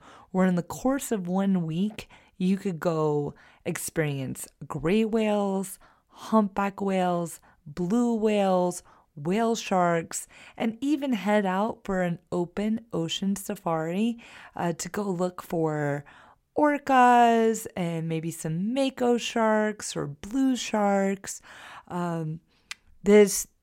where in the course of one week you could go experience gray whales, humpback whales, blue whales, Whale sharks, and even head out for an open ocean safari uh, to go look for orcas and maybe some mako sharks or blue sharks. Um, this